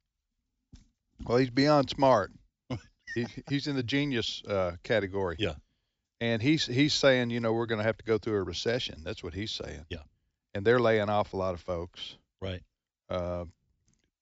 well he's beyond smart he, he's in the genius uh, category yeah and he's he's saying you know we're gonna have to go through a recession that's what he's saying yeah and they're laying off a lot of folks right